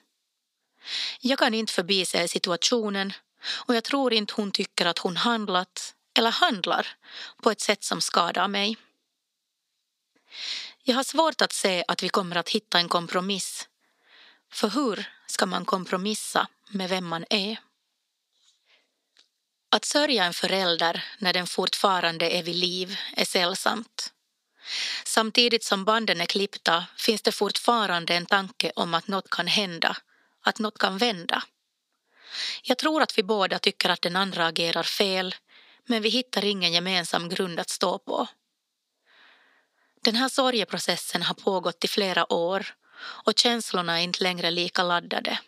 Jag kan inte sig situationen och jag tror inte hon tycker att hon handlat eller handlar på ett sätt som skadar mig. Jag har svårt att se att vi kommer att hitta en kompromiss. För hur ska man kompromissa med vem man är? Att sörja en förälder när den fortfarande är vid liv är sällsamt. Samtidigt som banden är klippta finns det fortfarande en tanke om att något kan hända, att något kan vända. Jag tror att vi båda tycker att den andra agerar fel men vi hittar ingen gemensam grund att stå på. Den här sorgeprocessen har pågått i flera år och känslorna är inte längre lika laddade.